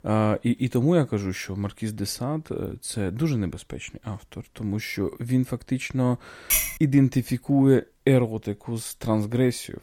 І, і тому я кажу, що Маркіс Сад – це дуже небезпечний автор, тому що він фактично ідентифікує еротику з трансгресією,